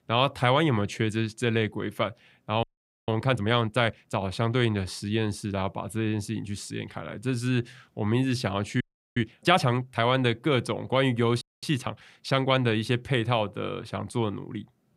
然后台湾有没有缺这这类规范，然后我们看怎么样再找相对应的实验室、啊，然后把这件事情去实验开来。这是我们一直想要去加强台湾的各种关于游戏场相关的一些配套的想做的努力。